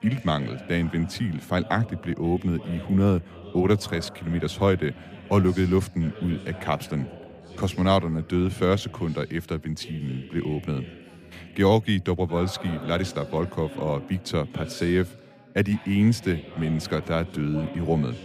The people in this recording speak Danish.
ildmangel, da en ventil fejlagtigt blev åbnet i 168 km højde og lukkede luften ud af kapslen. Kosmonauterne døde 40 sekunder efter at ventilen blev åbnet. Georgi Dobrovolski, Vladislav Volkov og Viktor Patsayev er de eneste mennesker, der er døde i rummet.